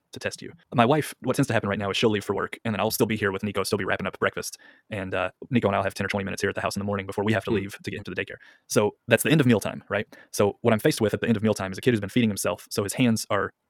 to test you. My wife, what tends to happen right now is she'll leave for work, and then I'll still be here with Nico, still be wrapping up breakfast. And uh, Nico and I'll have 10 or 20 minutes here at the house in the morning before we have to hmm. leave to get him to the daycare. So, that's the end of mealtime right so what i'm faced with at the end of mealtime is a kid who's been feeding himself so his hands are